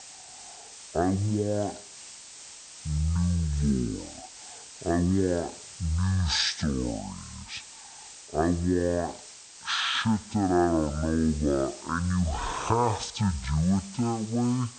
I want new lore I want new stories. I want shit that I don't know about. And you have to do it that way